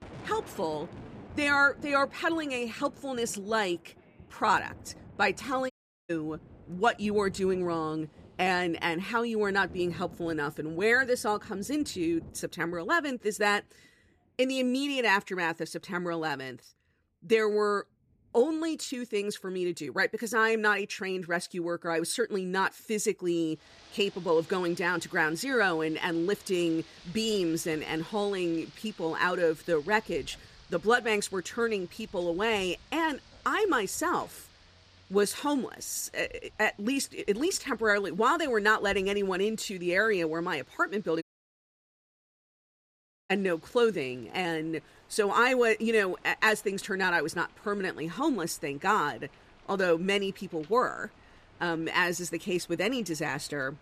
helpful they are, they are peddling a helpfulness like product by telling what you are doing wrong and, and how you are not being helpful enough. And where this all comes into September 11th is that in the immediate aftermath of September 11th, there were only two things for me to do, right? Because I am not a trained rescue worker, I was certainly not physically capable of going down to ground zero and, and lifting beams and and hauling people out of the wreckage. The blood banks were turning people away. And I myself was homeless at least, at least temporarily. While they were not letting anyone into the area where my apartment building and no clothing. And so I was, you know, as things turned out, I was not permanently homeless, thank God, although many people were um as is the case with any disaster